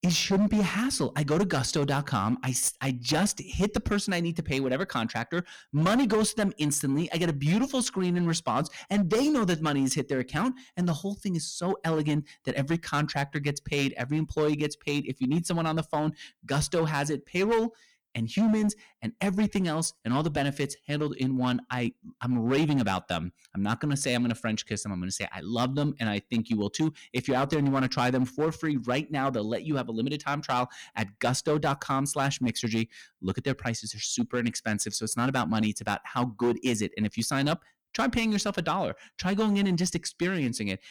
it shouldn't be a hassle. I go to Gusto.com. I I just hit the person I need to pay, whatever contractor. Money goes to them instantly. I get a beautiful screen in response, and they know that money has hit their account. And the whole thing is so elegant that every contractor gets paid, every employee gets paid. If you need someone on the phone, Gusto has it. Payroll. And humans and everything else and all the benefits handled in one. I, I'm raving about them. I'm not gonna say I'm gonna French kiss them. I'm gonna say I love them and I think you will too. If you're out there and you wanna try them for free right now, they'll let you have a limited time trial at gusto.com slash mixergy. Look at their prices, they're super inexpensive. So it's not about money, it's about how good is it? And if you sign up, try paying yourself a dollar. Try going in and just experiencing it.